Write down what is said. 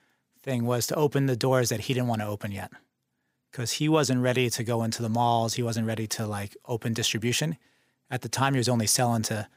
thing was to open the doors that he didn't want to open yet because he wasn't ready to go into the malls he wasn't ready to like open distribution at the time he was only selling to